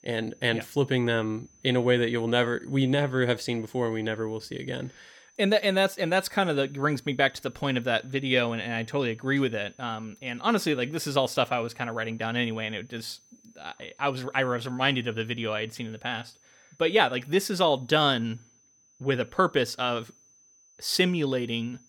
and, and yeah. flipping them in a way that you will never, we never have seen before and we never will see again. And th- and that's, and that's kind of the brings me back to the point of that video. And, and I totally agree with it. Um, and honestly, like this is all stuff I was kind of writing down anyway. And it just, I, I was, I was reminded of the video I had seen in the past. But yeah, like this is all done with a purpose of simulating